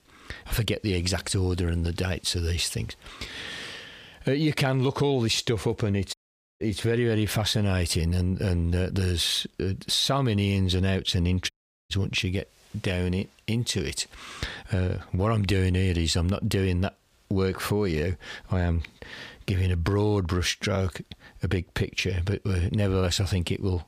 I forget the exact order and the dates of these things. Uh, you can look all this stuff up, and it's uh, it's very very fascinating. And and uh, there's uh, so many ins and outs and intricacies once you get down it, into it. Uh, what I'm doing here is I'm not doing that work for you. I am giving a broad brushstroke, a big picture. But nevertheless, I think it will